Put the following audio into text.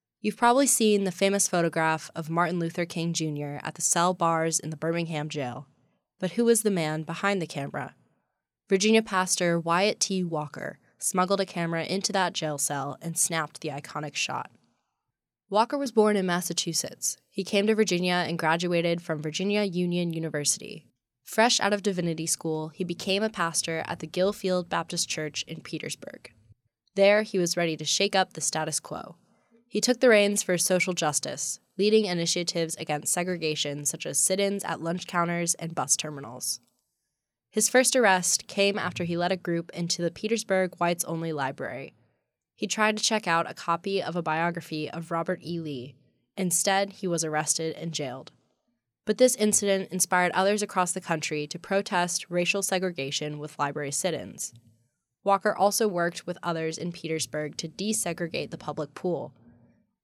You've probably seen the famous photograph of Martin Luther King Jr. at the cell bars in the Birmingham jail. But who was the man behind the camera? Virginia pastor Wyatt T. Walker smuggled a camera into that jail cell and snapped the iconic shot. Walker was born in Massachusetts. He came to Virginia and graduated from Virginia Union University. Fresh out of divinity school, he became a pastor at the Gillfield Baptist Church in Petersburg. There, he was ready to shake up the status quo. He took the reins for social justice, leading initiatives against segregation such as sit ins at lunch counters and bus terminals. His first arrest came after he led a group into the Petersburg Whites Only Library. He tried to check out a copy of a biography of Robert E. Lee. Instead, he was arrested and jailed. But this incident inspired others across the country to protest racial segregation with library sit ins. Walker also worked with others in Petersburg to desegregate the public pool.